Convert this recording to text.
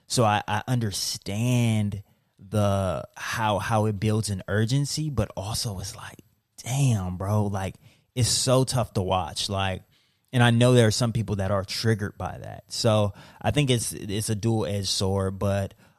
so I, I understand the how how it builds an urgency but also it's like damn bro like it's so tough to watch like and i know there are some people that are triggered by that so i think it's it's a dual edged sword but